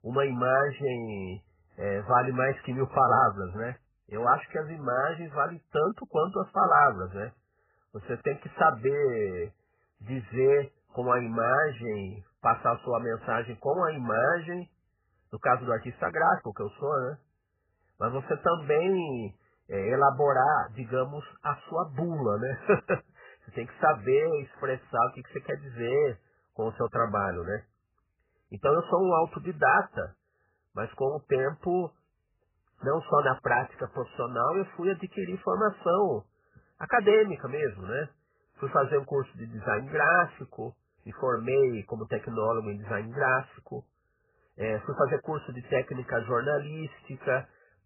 uma imagem é, vale mais que mil palavras né eu acho que as imagens valem tanto quanto as palavras né você tem que saber dizer com a imagem, passar a sua mensagem com a imagem, no caso do artista gráfico, que eu sou, né? Mas você também é, elaborar, digamos, a sua bula, né? você tem que saber expressar o que, que você quer dizer com o seu trabalho, né? Então eu sou um autodidata, mas com o tempo, não só na prática profissional, eu fui adquirir formação acadêmica mesmo, né? Fui fazer um curso de design gráfico. Me formei como tecnólogo em design gráfico, é, fui fazer curso de técnica jornalística